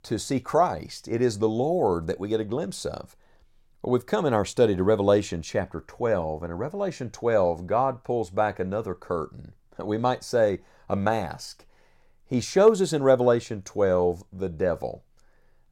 to see Christ. It is the Lord that we get a glimpse of. We've come in our study to Revelation chapter twelve, and in Revelation twelve God pulls back another curtain. We might say a mask he shows us in revelation 12 the devil.